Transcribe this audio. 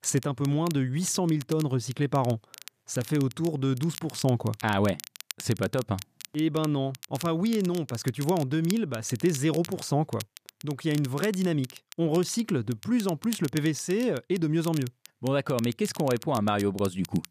c'est un peu moins de 800 000 tonnes recyclées par an. Ça fait autour de 12 quoi. Ah ouais, c'est pas top. Hein. Eh ben non. Enfin oui et non parce que tu vois en 2000, bah, c'était 0 quoi. Donc il y a une vraie dynamique. On recycle de plus en plus le PVC et de mieux en mieux. Bon d'accord, mais qu'est-ce qu'on répond à Mario Bros du coup